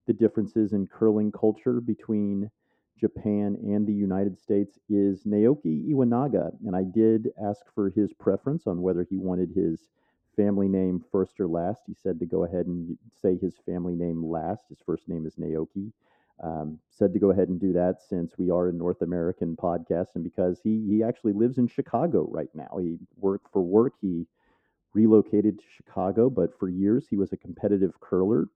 the differences in curling culture between Japan and the United States is Naoki Iwanaga. And I did ask for his preference on whether he wanted his family name first or last. He said to go ahead and say his family name last. His first name is Naoki. Um, said to go ahead and do that since we are a North American podcast and because he, he actually lives in Chicago right now. He worked for work, he relocated to Chicago, but for years he was a competitive curler.